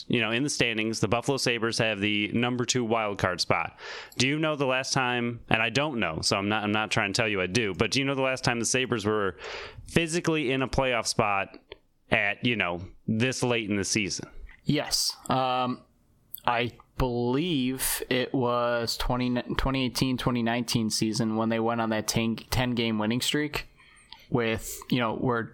you know in the standings the buffalo sabres have the number two wild card spot do you know the last time and i don't know so i'm not i'm not trying to tell you i do but do you know the last time the sabres were physically in a playoff spot at you know this late in the season yes um i believe it was 2018-2019 season when they went on that ten, 10 game winning streak with you know where